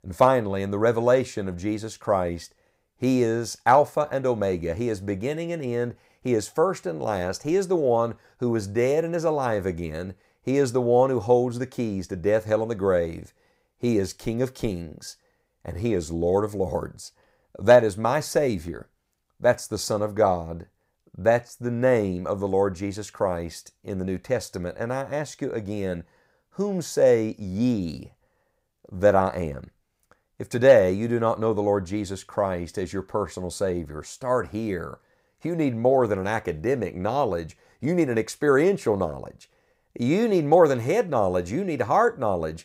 And finally, in the revelation of Jesus Christ, he is Alpha and Omega. He is beginning and end. He is first and last. He is the one who is dead and is alive again. He is the one who holds the keys to death, hell, and the grave. He is King of Kings. And He is Lord of Lords. That is my Savior. That's the Son of God. That's the name of the Lord Jesus Christ in the New Testament. And I ask you again Whom say ye that I am? If today you do not know the Lord Jesus Christ as your personal Savior, start here. You need more than an academic knowledge, you need an experiential knowledge, you need more than head knowledge, you need heart